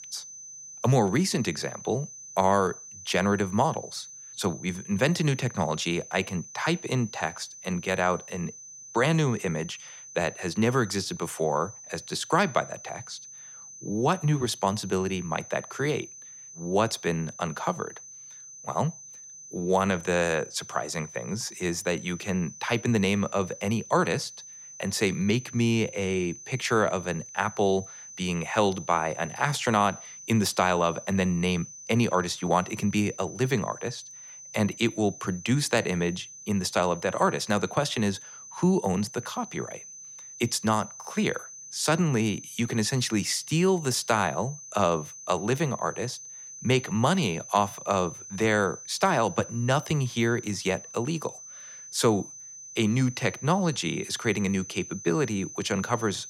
A more recent example are generative models. So, we've invented new technology. I can type in text and get out a brand new image that has never existed before, as described by that text. What new responsibility might that create? What's been uncovered? Well, one of the surprising things is that you can type in the name of any artist and say make me a picture of an apple being held by an astronaut in the style of and then name any artist you want it can be a living artist and it will produce that image in the style of that artist now the question is who owns the copyright it's not clear suddenly you can essentially steal the style of a living artist make money off of their style but nothing here is yet illegal so a new technology is creating a new capability which uncovers